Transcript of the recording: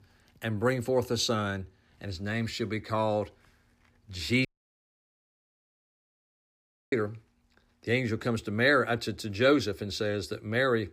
and bring forth a son, and his name shall be called Jesus. later, the angel comes to Mary, uh, to, to Joseph and says that Mary